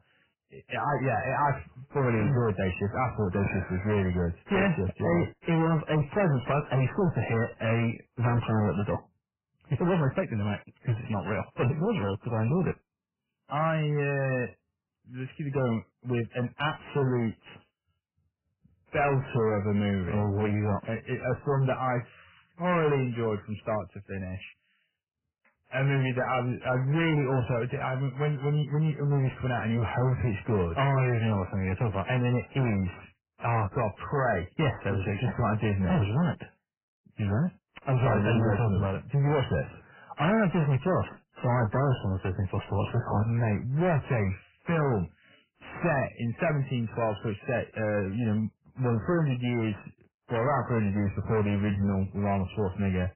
I Yeah, I thoroughly enjoyed Day Shift. I thought Day Shift was really good. Yeah, Day Shift, yeah. A, it was a pleasant surprise, a sleeper hit, a vampire at the door. I wasn't expecting it, mate, because it's not real, but it was real because I enjoyed it. I uh, let's get it going with an absolute belter of a movie. Oh, what you got? A, a film that I thoroughly enjoyed from start to finish. A movie that I was—I really also... I mean, when when, you, when you, a movie's coming out and you hope it's good... Oh, you do know what film you're going to talk about. And then it is... Oh, God, pray. Yes, I was just a, come out of Disney. I was right. You was right? I was right oh, that yeah, you, you were talking about, about it. Did you watch this? I don't have Disney Plus, so I borrowed someone's Disney Plus to watch this oh, one. Oh, mate, what a film. Set in 1712, so it's set, uh, you know, more than 300 years... Well, around 300 years before the original with Arnold Schwarzenegger.